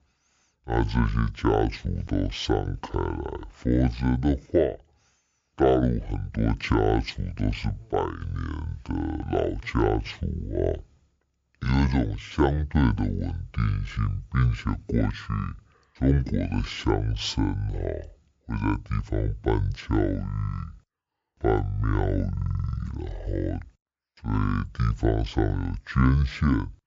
，那这些家族都散开来；否则的话，大陆很多家族都是百年的老家族啊，有一种相对的稳定性，并且过去中国的乡绅哈、啊、会在地方办教育、办庙宇，然后对地方上有捐献